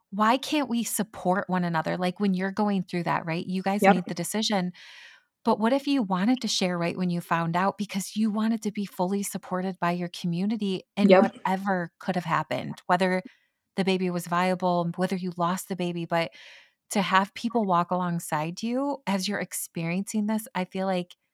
why can't we support one another like when you're going through that right you guys yep. made the decision but what if you wanted to share right when you found out because you wanted to be fully supported by your community and yep. whatever could have happened whether the baby was viable whether you lost the baby but to have people walk alongside you as you're experiencing this i feel like